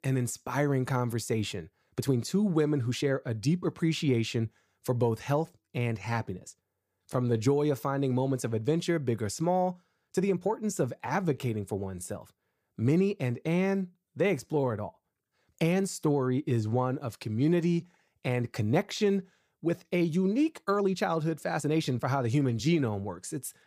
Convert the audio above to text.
and inspiring conversation between two women who share a deep appreciation for both health and happiness. From the joy of finding moments of adventure, big or small, to the importance of advocating for oneself, Minnie and Anne, they explore it all. Anne's story is one of community and connection with a unique early childhood fascination for how the human genome works. It's